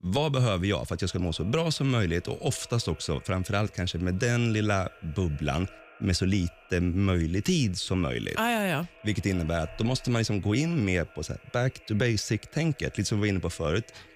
vad behöver jag för att jag ska må så bra som möjligt och oftast också, framförallt kanske med den lilla bubblan, med så lite möjlig tid som möjligt, ah, ja, ja. vilket innebär att då måste man liksom gå in mer på så här back to basic-tänket, lite som vi var inne på förut.